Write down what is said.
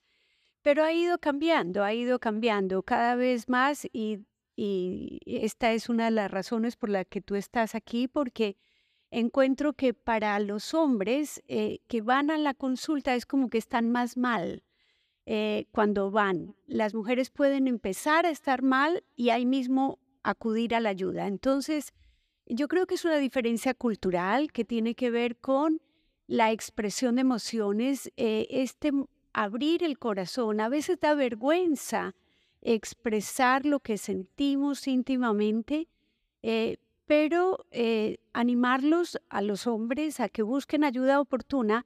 pero ha ido cambiando ha ido cambiando cada vez más y, y esta es una de las razones por la que tú estás aquí porque encuentro que para los hombres eh, que van a la consulta es como que están más mal eh, cuando van las mujeres pueden empezar a estar mal y ahí mismo acudir a la ayuda entonces, yo creo que es una diferencia cultural que tiene que ver con la expresión de emociones, eh, este abrir el corazón. A veces da vergüenza expresar lo que sentimos íntimamente, eh, pero eh, animarlos a los hombres a que busquen ayuda oportuna,